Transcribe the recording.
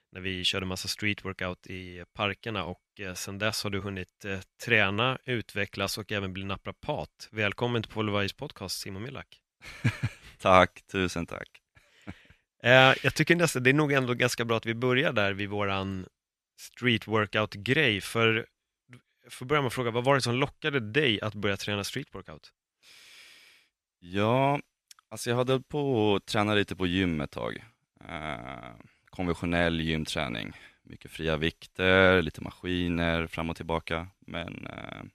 när vi körde massa street workout i parkerna. Sedan dess har du hunnit träna, utvecklas och även bli pat. Välkommen till Paul Edwidge's podcast, Simon Millack. tack. Tusen tack. jag tycker nästan det är nog ändå ganska bra att vi börjar där, vid våran workout grej för Får börja med att fråga, vad var det som lockade dig att börja träna street workout? Ja, alltså jag hade på och tränat lite på gymmet ett tag. Eh, konventionell gymträning. Mycket fria vikter, lite maskiner fram och tillbaka. Men